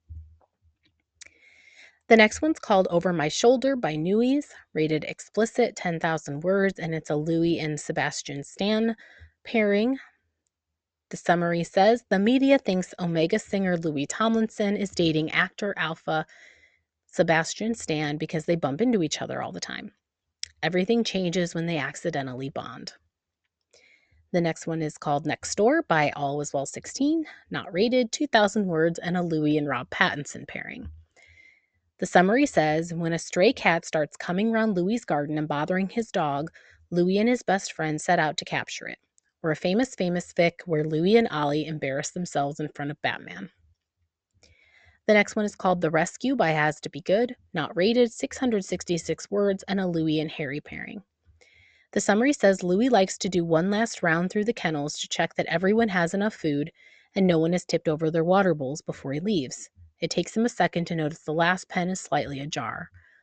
The next one's called Over My Shoulder by Newies, rated explicit, 10,000 words, and it's a Louis and Sebastian Stan pairing. The summary says The media thinks Omega singer Louis Tomlinson is dating actor Alpha Sebastian Stan because they bump into each other all the time. Everything changes when they accidentally bond. The next one is called Next Door by All Was Well 16, not rated, 2,000 words, and a Louis and Rob Pattinson pairing the summary says when a stray cat starts coming around louie's garden and bothering his dog louie and his best friend set out to capture it or a famous famous fic where louie and ollie embarrass themselves in front of batman. the next one is called the rescue by has to be good not rated six hundred sixty six words and a louie and harry pairing the summary says louie likes to do one last round through the kennels to check that everyone has enough food and no one has tipped over their water bowls before he leaves. It takes him a second to notice the last pen is slightly ajar.